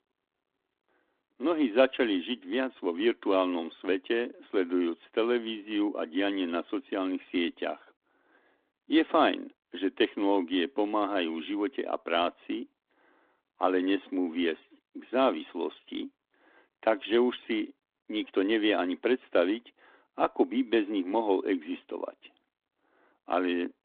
Mnohí začali žiť viac vo virtuálnom svete, sledujúc televíziu a dianie na sociálnych sieťach. Je fajn, že technológie pomáhajú v živote a práci, ale nesmú viesť k závislosti, takže už si nikto nevie ani predstaviť, ako by bez nich mohol existovať. Ale